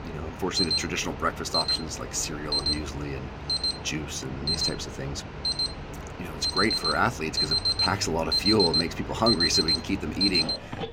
you know unfortunately the traditional breakfast options like cereal and muesli and juice and these types of things you know it's great for athletes because it packs a lot of fuel and makes people hungry so we can keep them eating